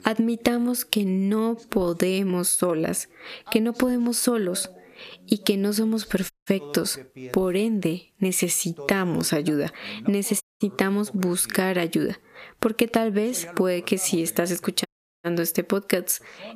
admitamos que no podemos solas, que no podemos solos y que no somos perfectos. Por ende, necesitamos ayuda, necesitamos buscar ayuda porque tal vez puede que si estás escuchando este podcast